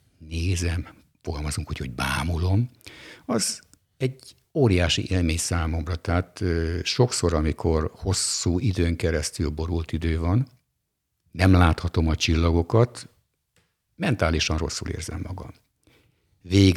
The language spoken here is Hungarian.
nézem, fogalmazunk hogy bámulom, az egy óriási élmény számomra. Tehát sokszor, amikor hosszú időn keresztül borult idő van, nem láthatom a csillagokat, mentálisan rosszul érzem magam.